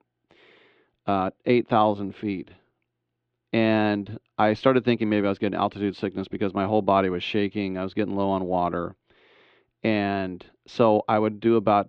uh, eight thousand feet. And I started thinking maybe I was getting altitude sickness because my whole body was shaking. I was getting low on water. And so I would do about